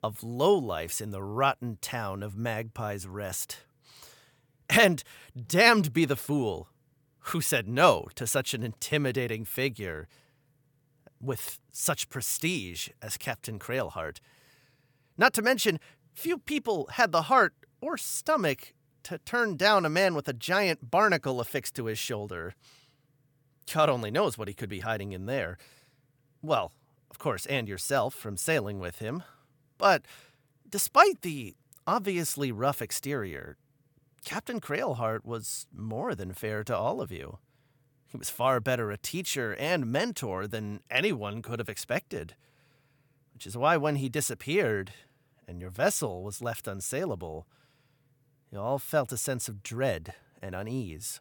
of low lowlifes in the rotten town of Magpie's Rest. And damned be the fool who said no to such an intimidating figure with such prestige as Captain Crailheart. Not to mention, few people had the heart or stomach to turn down a man with a giant barnacle affixed to his shoulder. God only knows what he could be hiding in there. Well, of course, and yourself from sailing with him. But despite the obviously rough exterior, Captain Crailheart was more than fair to all of you. He was far better a teacher and mentor than anyone could have expected. Which is why, when he disappeared and your vessel was left unsalable, you all felt a sense of dread and unease.